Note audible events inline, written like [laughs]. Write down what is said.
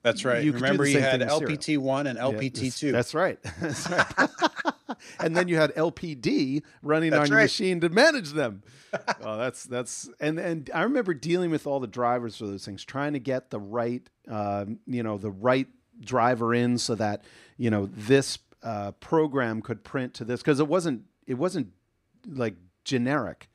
that's right you remember you had l p t one and l p t yeah, two that's right [laughs] [laughs] and then you had l p d running that's on right. your machine to manage them [laughs] well that's that's and and I remember dealing with all the drivers for those things, trying to get the right uh, you know the right driver in so that you know this uh, program could print to this because it wasn't it wasn't like generic